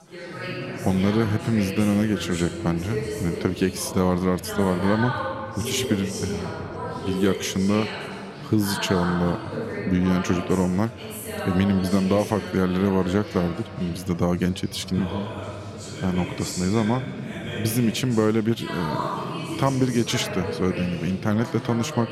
onları hepimizden öne geçirecek bence. Hani tabii ki eksisi de vardır, artısı da vardır ama müthiş bir bilgi akışında hızlı çağında büyüyen çocuklar onlar. Eminim bizden daha farklı yerlere varacaklardır. Hani biz de daha genç yetişkin hı hı. noktasındayız ama bizim için böyle bir e, tam bir geçişti söylediğin gibi internetle tanışmak.